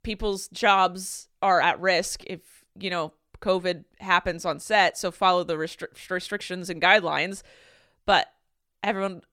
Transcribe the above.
people's jobs are at risk if, you know COVID happens on set, so follow the restri- restrictions and guidelines. but everyone